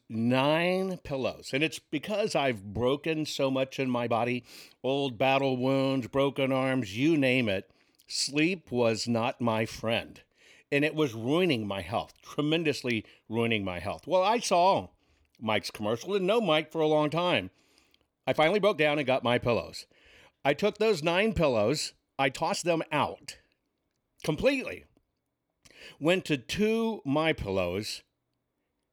nine pillows, and it's because I've broken so much in my body old battle wounds, broken arms, you name it. Sleep was not my friend. And it was ruining my health, tremendously ruining my health. Well, I saw Mike's commercial and no Mike for a long time. I finally broke down and got my pillows. I took those nine pillows, I tossed them out completely, went to two my pillows.